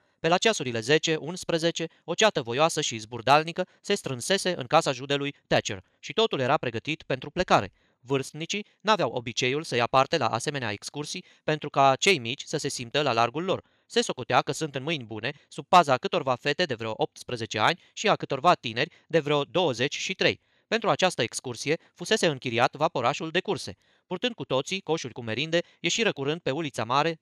Pe la ceasurile 10-11, o ceată voioasă și zburdalnică se strânsese în casa judelui Thatcher și totul era pregătit pentru plecare. Vârstnicii n-aveau obiceiul să ia parte la asemenea excursii pentru ca cei mici să se simtă la largul lor. Se socotea că sunt în mâini bune sub paza câtorva fete de vreo 18 ani și a câtorva tineri de vreo 20 și 3. Pentru această excursie fusese închiriat vaporașul de curse purtând cu toții coșuri cu merinde, ieșiră curând pe ulița mare,